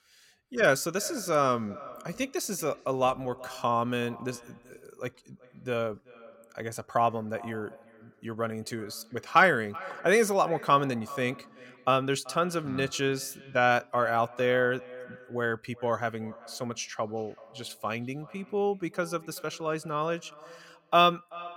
yeah so this is um, i think this is a, a lot more common this like the i guess a problem that you're you're running into is with hiring i think it's a lot more common than you think um, there's tons of mm. niches that are out there where people are having so much trouble just finding people because of the specialized knowledge. Um,